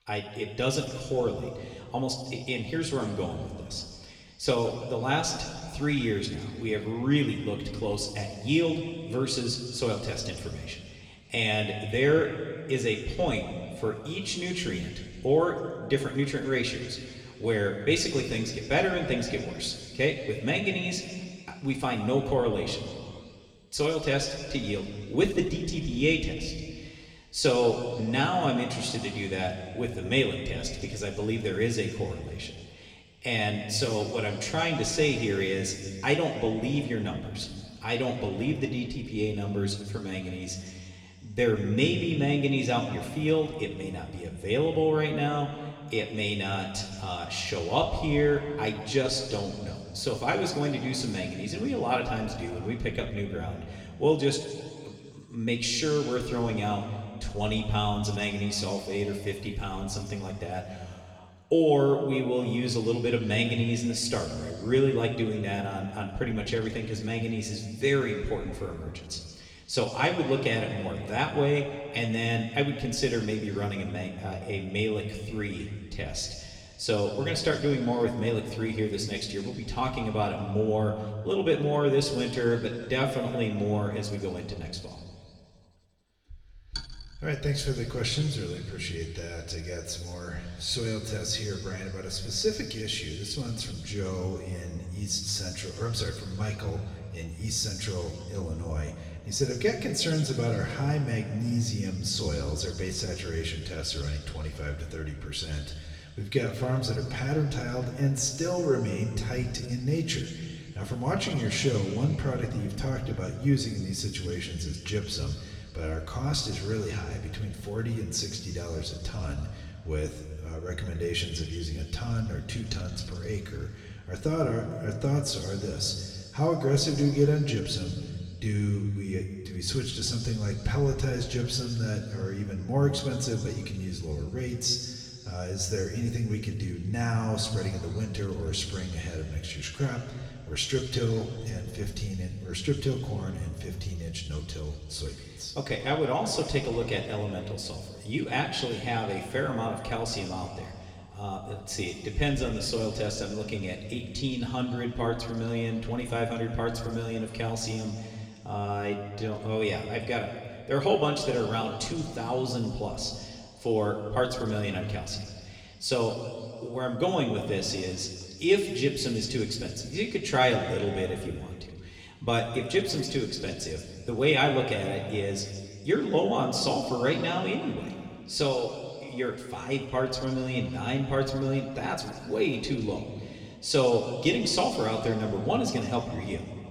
I, it doesn't correlate. Almost, and here's where I'm going with this. So, the last three years now, we have really looked close at yield versus soil test information. And there is a point for each nutrient or different nutrient ratios where basically things get better and things get worse. Okay, with manganese, we find no correlation. Soil test to yield with the DTPA test. So now I'm interested to do that with the Malik test because I believe there is a correlation. And so what I'm trying to say here is I don't believe your numbers. I don't believe the DTPA numbers for manganese. There may be manganese out in your field. It may not be available right now. It may not uh, show up here. I just don't know. So, if I was going to do some manganese, and we a lot of times do when we pick up new ground, we'll just make sure we're throwing out 20 pounds of manganese sulfate or 50 pounds, something like that. Or we will use a little bit of manganese in the starter. I really like doing that on, on pretty much everything because manganese is very important for emergence. So I would look at it more that way. And then I would consider maybe running a, uh, a Malik 3 test. So we're going to start doing more with Malik 3 here this next year. We'll be talking about it more, a little bit more this winter, but definitely more as we go into next fall. All right, thanks for the questions. Really appreciate that. I got some more soil tests here, Brian, about a specific issue. This one's from Joe in East Central, or I'm sorry, from Michael in East Central Illinois. He said, I've got concerns about our high magnesium soils. Our base saturation tests are running 25 to 30 percent. We've got farms that are pattern tiled and still remain tight in nature now from watching your show one product that you've talked about using in these situations is gypsum but our cost is really high between forty and sixty dollars a ton with uh, recommendations of using a ton or two tons per acre our, thought are, our thoughts are this how aggressive do you get on gypsum do we, do we switch to something like pelletized gypsum that are even more expensive but you can use lower rates? Uh, is there anything we could do now spreading in the winter or spring ahead of next year's crop? Or strip-till, and 15 in, or strip-till corn and 15-inch no-till soybeans? Okay, I would also take a look at elemental sulfur. You actually have a fair amount of calcium out there. Uh, let's see, it depends on the soil test. I'm looking at 1,800 parts per million, 2,500 parts per million of calcium uh, I don't. Oh yeah, I've got a. There are a whole bunch that are around two thousand plus for parts per million on calcium. So where I'm going with this is, if gypsum is too expensive, you could try a little bit if you want to. But if gypsum's too expensive, the way I look at it is, you're low on sulfur right now anyway. So you're at five parts per million, nine parts per million. That's way too low. So getting sulfur out there, number one, is going to help your yield.